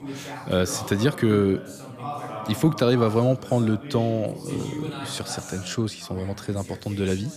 c'est-à-dire que il faut que tu arrives à vraiment prendre le temps euh, sur certaines choses qui sont vraiment très importantes de la vie